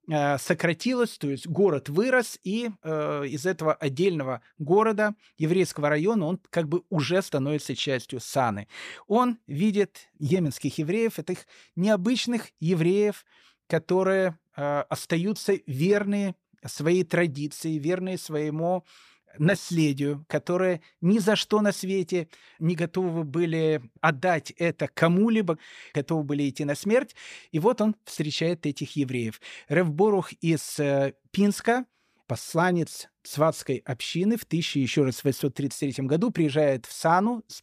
сократилось, то есть город вырос, и из этого отдельного города, еврейского района, он как бы уже становится частью Саны. Он видит еменских евреев, этих необычных евреев, которые остаются верные своей традиции, верные своему наследию, которое ни за что на свете не готовы были отдать это кому-либо, готовы были идти на смерть. И вот он встречает этих евреев. Ревборух из Пинска, посланец Цватской общины в 1833 году, приезжает в Сану с